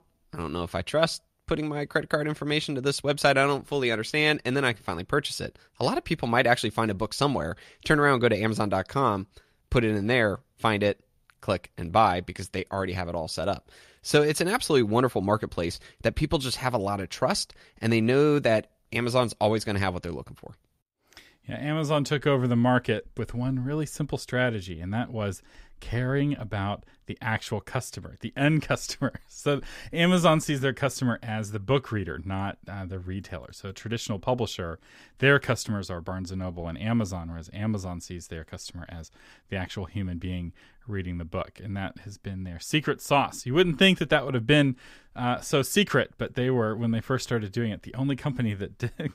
I don't know if I trust putting my credit card information to this website. I don't fully understand, and then I can finally purchase it. A lot of people might actually find a book somewhere, turn around, go to Amazon.com, put it in there, find it, click and buy because they already have it all set up. So it's an absolutely wonderful marketplace that people just have a lot of trust and they know that Amazon's always going to have what they're looking for. Yeah, Amazon took over the market with one really simple strategy, and that was caring about the actual customer the end customer so amazon sees their customer as the book reader not uh, the retailer so a traditional publisher their customers are barnes and noble and amazon whereas amazon sees their customer as the actual human being reading the book and that has been their secret sauce you wouldn't think that that would have been uh, so secret, but they were when they first started doing it, the only company that did,